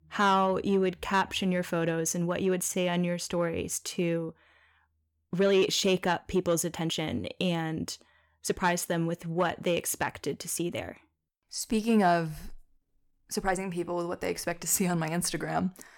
how you would caption your photos and what you would say on your stories to really shake up people's attention and surprise them with what they expected to see there speaking of Surprising people with what they expect to see on my Instagram.